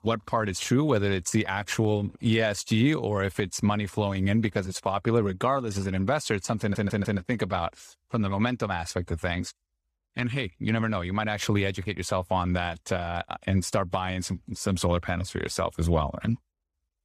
what part is true, whether it's the actual ESG or if it's money flowing in because it's popular. Regardless, as an investor, it's something to think about from the momentum aspect of things. And hey, you never know, you might actually educate yourself on that uh, and start buying some, some solar panels for yourself as well. Right?